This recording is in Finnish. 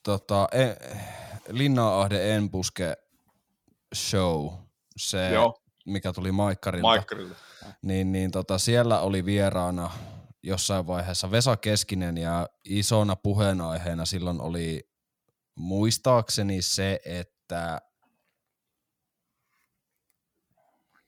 tota, e- Linna-Ahde Enbuske-show, se Joo. mikä tuli Maikkarilta, Maikkarille, niin, niin tota, siellä oli vieraana jossain vaiheessa Vesa Keskinen ja isona puheenaiheena silloin oli muistaakseni se, että